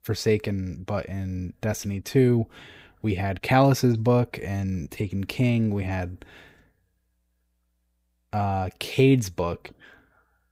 Forsaken, but in Destiny 2. We had Callus's book and Taken King. We had, uh, Cade's book.